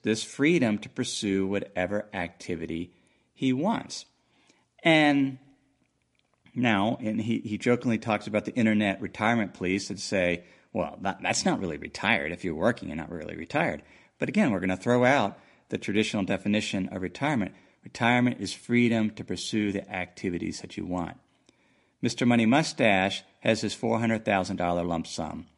this: freedom to pursue whatever activity he wants. And now, and he, he jokingly talks about the internet retirement police that say, "Well, that, that's not really retired. If you're working, you're not really retired." But again, we're going to throw out the traditional definition of retirement. Retirement is freedom to pursue the activities that you want. Mr. Money Mustache has his four hundred thousand dollar lump sum.